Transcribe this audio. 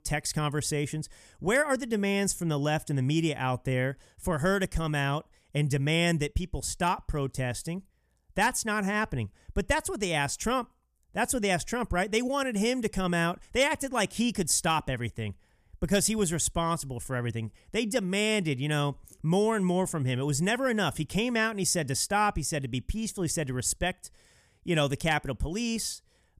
text conversations? where are the demands from the left and the media out there for her to come out and demand that people stop protesting? that's not happening. but that's what they asked trump. that's what they asked trump, right? they wanted him to come out. they acted like he could stop everything because he was responsible for everything. they demanded, you know, more and more from him. it was never enough. he came out and he said to stop. he said to be peaceful. he said to respect, you know, the capitol police.